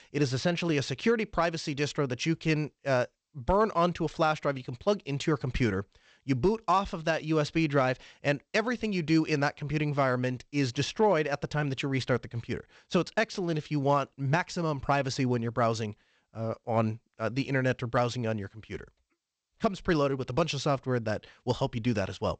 it is essentially a security privacy distro that you can uh, Burn onto a flash drive you can plug into your computer. You boot off of that USB drive, and everything you do in that computing environment is destroyed at the time that you restart the computer. So it's excellent if you want maximum privacy when you're browsing uh, on uh, the internet or browsing on your computer. Comes preloaded with a bunch of software that will help you do that as well.